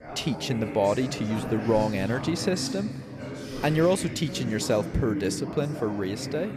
teaching the body to use the wrong energy system and you're also teaching yourself per discipline for race day